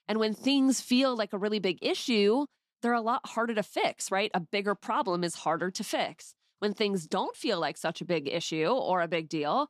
And when things feel like a really big issue, they're a lot harder to fix, right? A bigger problem is harder to fix. When things don't feel like such a big issue or a big deal,